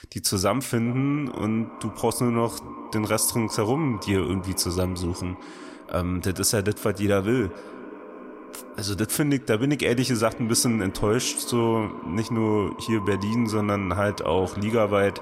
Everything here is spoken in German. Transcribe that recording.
die zusammenfinden und du brauchst nur noch den Rest ringsherum herum dir irgendwie zusammensuchen. Das ist ja das, was jeder will. Also, das finde ich, da bin ich ehrlich gesagt ein bisschen enttäuscht, so, nicht nur hier Berlin, sondern halt auch ligaweit,